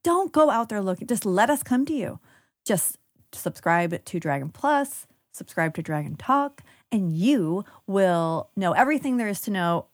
Don't go out there looking. Just let us come to you. Just subscribe to Dragon Plus, subscribe to Dragon Talk, and you will know everything there is to know